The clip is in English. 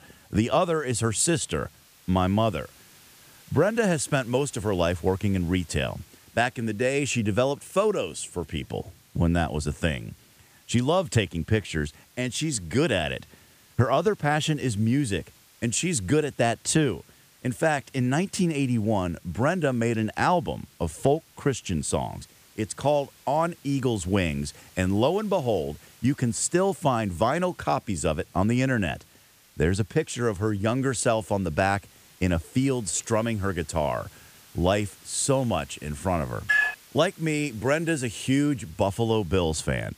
The other is her sister, my mother. Brenda has spent most of her life working in retail. Back in the day, she developed photos for people when that was a thing. She loved taking pictures, and she's good at it. Her other passion is music, and she's good at that too. In fact, in 1981, Brenda made an album of folk Christian songs. It's called On Eagle's Wings, and lo and behold, you can still find vinyl copies of it on the internet. There's a picture of her younger self on the back in a field strumming her guitar. Life so much in front of her. Like me, Brenda's a huge Buffalo Bills fan.